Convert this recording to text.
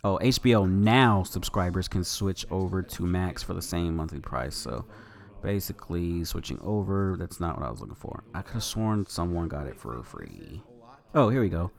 oh hbo now subscribers can switch over to max for the same monthly price so basically switching over that's not what i was looking for i could have sworn someone got it for free oh here we go